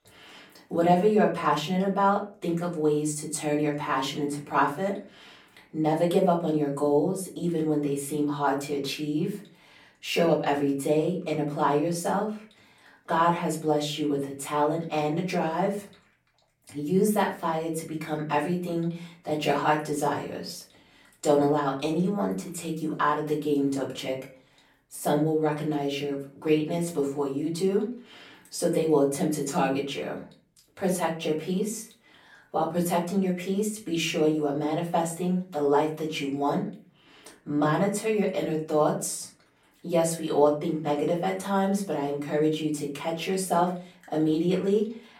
Whatever you're passionate about, think of ways to turn your passion into profit. Never give up on your goals, even when they seem hard to achieve. Show up every day and apply yourself. God has blessed you with a talent and a drive. Use that fire to become everything that your heart desires. Don't allow anyone to take you out of the game, dope chick. Some will recognize your greatness before you do, so they will attempt to target you. Protect your peace. While protecting your peace, be sure you are manifesting the life that you want. Monitor your inner thoughts. Yes, we all think negative at times, but I encourage you to catch yourself immediately